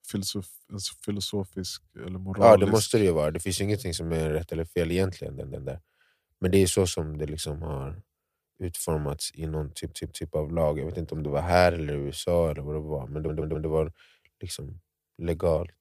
Filosof- filosofisk eller moralisk? Ja, det måste det ju vara. Det finns ingenting som är rätt eller fel egentligen. där. Men det är så som det liksom har utformats i någon typ av lag. Jag vet inte om det var här eller i USA eller vad det var. Men det var liksom...